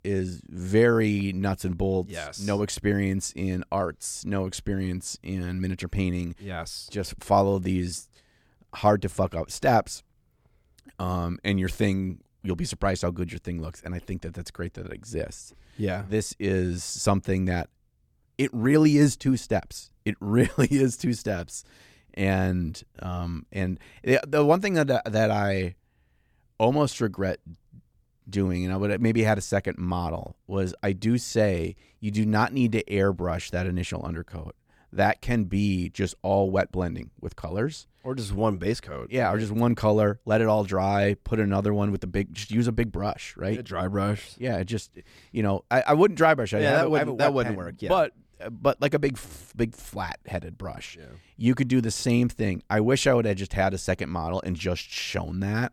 is very nuts and bolts yes no experience in arts no experience in miniature painting yes just follow these hard to fuck out steps um, and your thing you'll be surprised how good your thing looks and I think that that's great that it exists. yeah this is something that it really is two steps. it really is two steps and um, and the one thing that, that I almost regret doing and I would have maybe had a second model was I do say you do not need to airbrush that initial undercoat. that can be just all wet blending with colors. Or just one base coat. Yeah, or right? just one color, let it all dry, put another one with a big, just use a big brush, right? A yeah, dry brush. Yeah, it just, you know, I, I wouldn't dry brush. Yeah, I, that, but would, I, that, that wouldn't kind of, work. Yeah. But, but like a big, big flat headed brush. Yeah. You could do the same thing. I wish I would have just had a second model and just shown that.